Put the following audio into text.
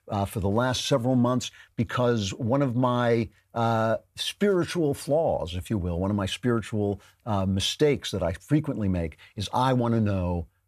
uh, for the last several months because one of my uh, spiritual flaws, if you will, one of my spiritual uh, mistakes that I frequently make is I want to know